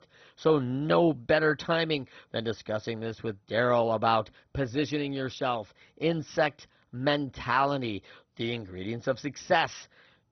So, no better timing than discussing this with Daryl about positioning yourself, insect mentality, the ingredients of success,